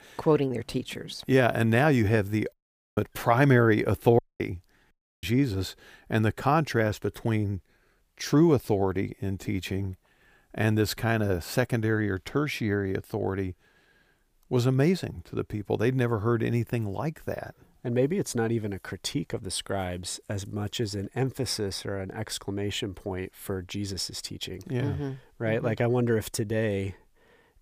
Quoting their teachers. Yeah, and now you have the ultimate primary authority Jesus. And the contrast between true authority in teaching and this kind of secondary or tertiary authority was amazing to the people. They'd never heard anything like that and maybe it's not even a critique of the scribes as much as an emphasis or an exclamation point for jesus' teaching. Yeah. Mm-hmm. right, mm-hmm. like i wonder if today,